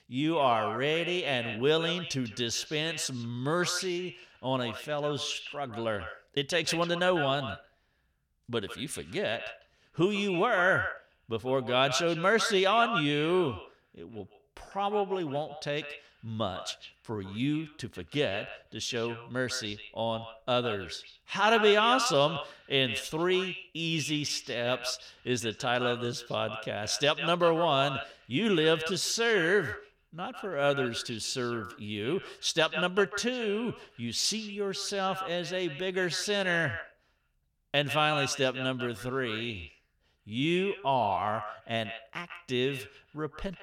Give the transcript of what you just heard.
you are ready and willing to dispense mercy on a fellow struggler. It takes one to know one but if you forget who you were before god showed mercy on you it will probably won't take much for you to forget to show mercy on others how to be awesome in 3 easy steps is the title of this podcast step number 1 you live to serve not for others to serve you step number 2 you see yourself as a bigger sinner and finally step number three you are an active